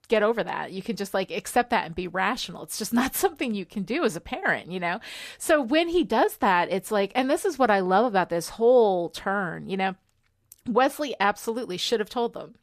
get over that. You can just like accept that and be rational. It's just not something you can do as a parent, you know. So when he does that, it's like and this is what I love about this whole turn, you know. Wesley absolutely should have told them,